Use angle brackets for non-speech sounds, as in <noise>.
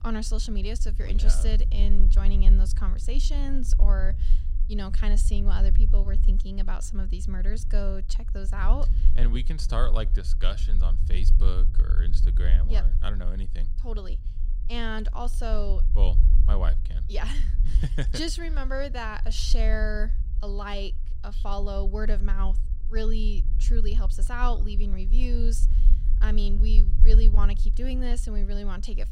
on our social media. So if you're interested in joining in those conversations or, you know kind of seeing what other people were thinking about some of these murders go check those out and we can start like discussions on facebook or instagram yep. or i don't know anything totally and also well my wife can yeah <laughs> <laughs> just remember that a share a like a follow word of mouth really truly helps us out leaving reviews I mean, we really want to keep doing this and we really want to take it